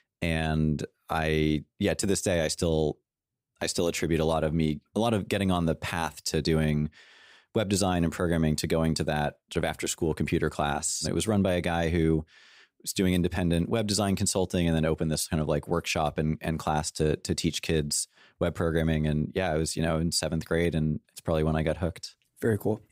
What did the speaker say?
and I, yeah, to this day, I still, I still attribute a lot of me, a lot of getting on the path to doing web design and programming to going to that sort of after school computer class it was run by a guy who was doing independent web design consulting and then opened this kind of like workshop and, and class to, to teach kids web programming and yeah i was you know in seventh grade and it's probably when i got hooked very cool